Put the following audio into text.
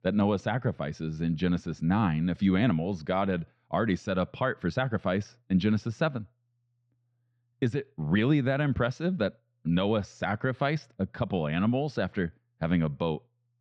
that Noah sacrifices in Genesis 9 a few animals God had already set apart for sacrifice in Genesis 7. Is it really that impressive that Noah sacrificed a couple animals after having a boat